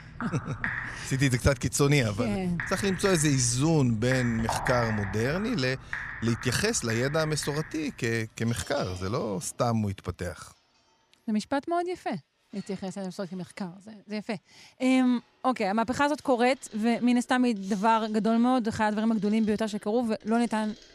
עשיתי את זה קצת קיצוני, כן. אבל צריך למצוא איזה איזון בין מחקר מודרני ל... להתייחס לידע המסורתי כ- כמחקר, זה לא סתם הוא התפתח. זה משפט מאוד יפה, להתייחס לידע המסורתי כמחקר, זה, זה יפה. אמ�, אוקיי, המהפכה הזאת קורית, ומין הסתם היא דבר גדול מאוד, אחרי הדברים הגדולים ביותר שקרו, ולא ניתן